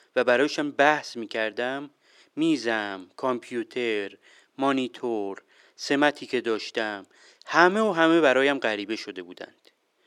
و برایشان بحث می کردم میزم، کامپیوتر، مانیتور، سمتی که داشتم همه و همه برایم غریبه شده بودند